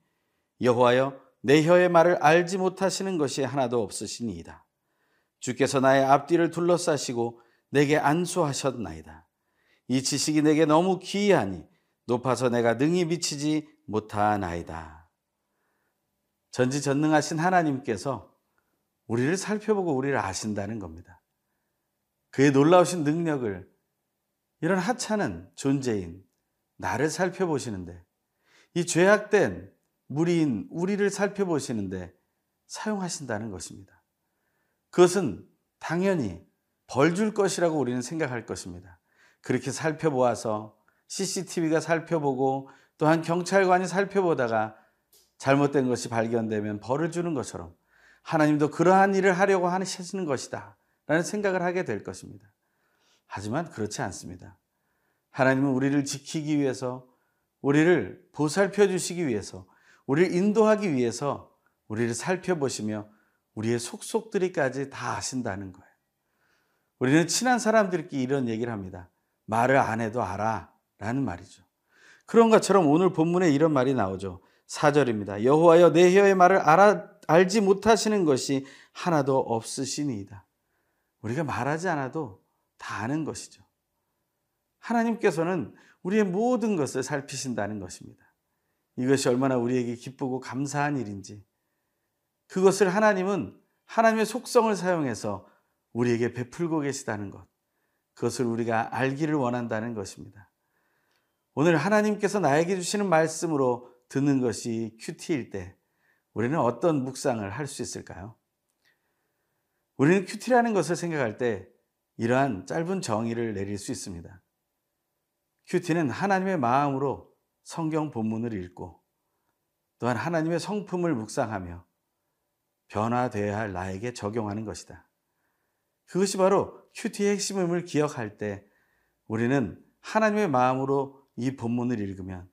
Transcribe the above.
여호와여 내 혀의 말을 알지 못하시는 것이 하나도 없으시니이다 주께서 나의 앞뒤를 둘러싸시고 내게 안수하셨나이다 이 지식이 내게 너무 기이하니 높아서 내가 능이 미치지 못하나이다 전지전능하신 하나님께서 우리를 살펴보고 우리를 아신다는 겁니다 그의 놀라우신 능력을 이런 하찮은 존재인 나를 살펴보시는데 이 죄악된 무리인 우리를 살펴보시는데 사용하신다는 것입니다. 그것은 당연히 벌줄 것이라고 우리는 생각할 것입니다. 그렇게 살펴보아서 CCTV가 살펴보고 또한 경찰관이 살펴보다가 잘못된 것이 발견되면 벌을 주는 것처럼 하나님도 그러한 일을 하려고 하시는 것이다라는 생각을 하게 될 것입니다. 하지만 그렇지 않습니다. 하나님은 우리를 지키기 위해서 우리를 보살펴 주시기 위해서 우리를 인도하기 위해서 우리를 살펴보시며 우리의 속속들이까지 다 아신다는 거예요. 우리는 친한 사람들끼리 이런 얘기를 합니다. 말을 안 해도 알아 라는 말이죠. 그런 것처럼 오늘 본문에 이런 말이 나오죠. 4절입니다. 여호와여 내 혀의 말을 알아, 알지 못하시는 것이 하나도 없으시니이다. 우리가 말하지 않아도 다 아는 것이죠. 하나님께서는 우리의 모든 것을 살피신다는 것입니다. 이것이 얼마나 우리에게 기쁘고 감사한 일인지, 그것을 하나님은 하나님의 속성을 사용해서 우리에게 베풀고 계시다는 것, 그것을 우리가 알기를 원한다는 것입니다. 오늘 하나님께서 나에게 주시는 말씀으로 듣는 것이 큐티일 때, 우리는 어떤 묵상을 할수 있을까요? 우리는 큐티라는 것을 생각할 때, 이러한 짧은 정의를 내릴 수 있습니다. 큐티는 하나님의 마음으로, 성경 본문을 읽고 또한 하나님의 성품을 묵상하며 변화되어야 할 나에게 적용하는 것이다. 그것이 바로 큐티의 핵심음을 기억할 때 우리는 하나님의 마음으로 이 본문을 읽으면